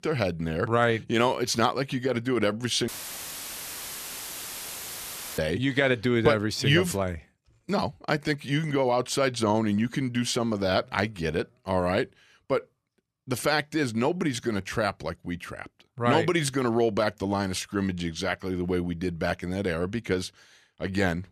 their head in there right you know it's not like you got to do it every single day you got to do it but every single play no, I think you can go outside zone and you can do some of that. I get it. All right. But the fact is, nobody's going to trap like we trapped. Right. Nobody's going to roll back the line of scrimmage exactly the way we did back in that era because, again,